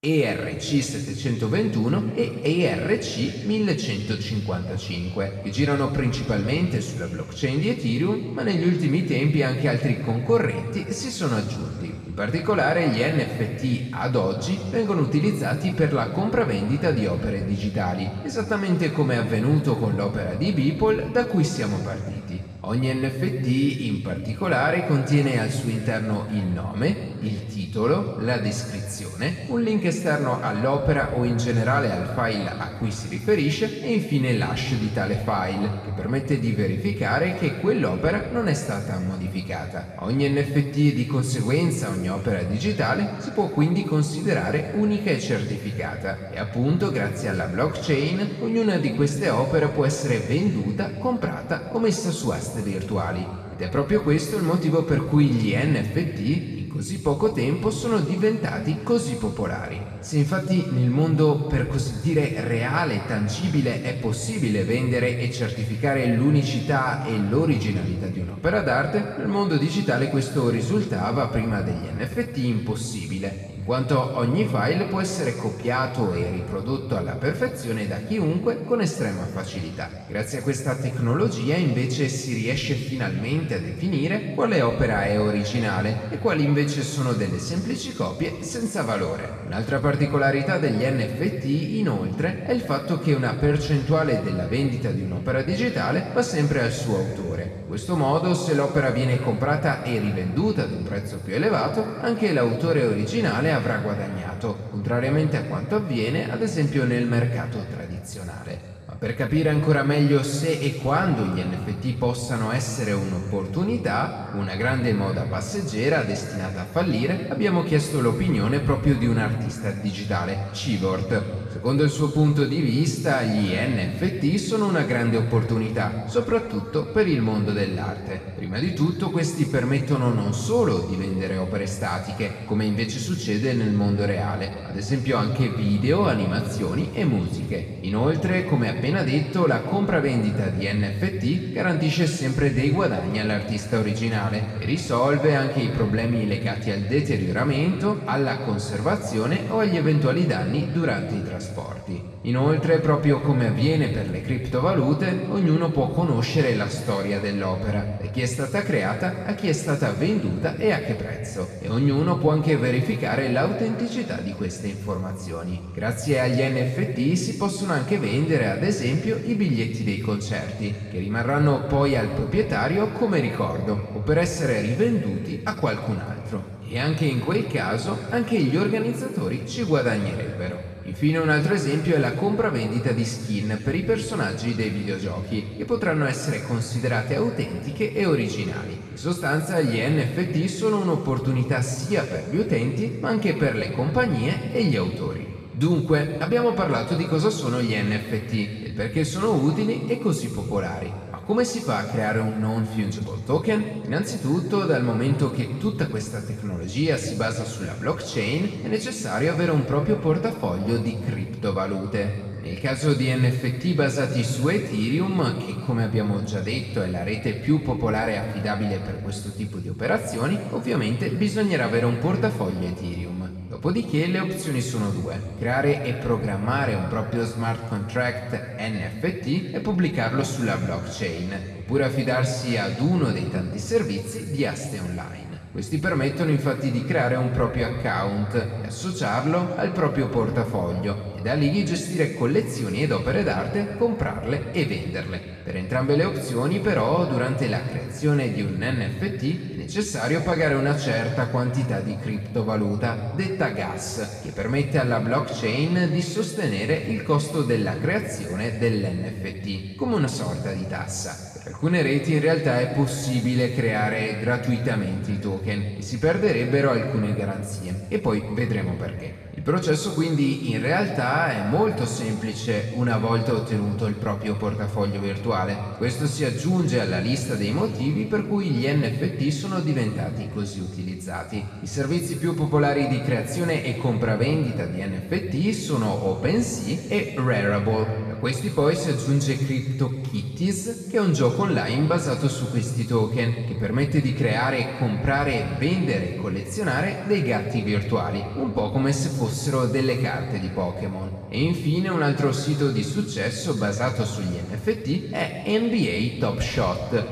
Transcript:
ERC 721 e ERC 1155 che girano principalmente sulla blockchain di Ethereum ma negli ultimi tempi anche altri concorrenti si sono aggiunti. In particolare gli NFT ad oggi vengono utilizzati per la compravendita di opere digitali, esattamente come è avvenuto con l'opera di Beeple da cui siamo partiti. Ogni NFT in particolare contiene al suo interno il nome. Il titolo, la descrizione, un link esterno all'opera o in generale al file a cui si riferisce e infine l'hash di tale file che permette di verificare che quell'opera non è stata modificata. Ogni NFT e di conseguenza ogni opera digitale si può quindi considerare unica e certificata e appunto grazie alla blockchain ognuna di queste opere può essere venduta, comprata o messa su aste virtuali. Ed è proprio questo il motivo per cui gli NFT in così poco tempo sono diventati così popolari. Se infatti, nel mondo per così dire reale e tangibile è possibile vendere e certificare l'unicità e l'originalità di un'opera d'arte, nel mondo digitale questo risultava prima degli NFT impossibile, in quanto ogni file può essere copiato e riprodotto alla perfezione da chiunque con estrema facilità. Grazie a questa tecnologia invece si riesce finalmente a definire quale opera è originale e quali invece sono delle semplici copie senza valore. Un'altra particolarità degli NFT inoltre è il fatto che una percentuale della vendita di un'opera digitale va sempre al suo autore. In questo modo se l'opera viene comprata e rivenduta ad un prezzo più elevato anche l'autore originale avrà guadagnato, contrariamente a quanto avviene ad esempio nel mercato tradizionale. Ma per capire ancora meglio se e quando gli NFT possano essere un'opportunità, una grande moda passeggera destinata a fallire, abbiamo chiesto l'opinione proprio di un artista digitale, Civort. Secondo il suo punto di vista, gli NFT sono una grande opportunità, soprattutto per il mondo dell'arte. Prima di tutto questi permettono non solo di vendere opere statiche, come invece succede nel mondo reale, ma ad esempio anche video, animazioni e musiche. Inoltre, come appena detto, la compravendita di NFT garantisce sempre dei guadagni all'artista originale e risolve anche i problemi legati al deterioramento, alla conservazione o agli eventuali danni durante i trasporti. Inoltre, proprio come avviene per le criptovalute, ognuno può conoscere la storia dell'opera, da chi è stata creata a chi è stata venduta e a che prezzo. E ognuno può anche verificare l'autenticità di queste informazioni. Grazie agli NFT si possono anche vendere, ad esempio, i biglietti dei concerti, che rimarranno poi al proprietario come ricordo, o per essere rivenduti a qualcun altro. E anche in quel caso, anche gli organizzatori ci guadagnerebbero. Infine un altro esempio è la compravendita di skin per i personaggi dei videogiochi, che potranno essere considerate autentiche e originali. In sostanza gli NFT sono un'opportunità sia per gli utenti ma anche per le compagnie e gli autori. Dunque, abbiamo parlato di cosa sono gli NFT, del perché sono utili e così popolari. Ma come si fa a creare un non fungible token? Innanzitutto, dal momento che tutta questa tecnologia si basa sulla blockchain, è necessario avere un proprio portafoglio di criptovalute. Nel caso di NFT basati su Ethereum, che come abbiamo già detto è la rete più popolare e affidabile per questo tipo di operazioni, ovviamente bisognerà avere un portafoglio Ethereum. Dopodiché le opzioni sono due, creare e programmare un proprio smart contract NFT e pubblicarlo sulla blockchain, oppure affidarsi ad uno dei tanti servizi di Aste Online. Questi permettono infatti di creare un proprio account e associarlo al proprio portafoglio, e da lì gestire collezioni ed opere d'arte, comprarle e venderle. Per entrambe le opzioni però, durante la creazione di un NFT, è necessario pagare una certa quantità di criptovaluta, detta gas, che permette alla blockchain di sostenere il costo della creazione dell'NFT, come una sorta di tassa. Per alcune reti in realtà è possibile creare gratuitamente i token e si perderebbero alcune garanzie. E poi vedremo perché. Il processo quindi in realtà è molto semplice una volta ottenuto il proprio portafoglio virtuale. Questo si aggiunge alla lista dei motivi per cui gli NFT sono diventati così utilizzati. I servizi più popolari di creazione e compravendita di NFT sono OpenSea e Rarible. A questi poi si aggiunge CryptoKitties, che è un gioco online basato su questi token, che permette di creare, comprare, vendere e collezionare dei gatti virtuali, un po' come se fossero delle carte di Pokémon. E infine un altro sito di successo basato sugli NFT è NBA Top Shot.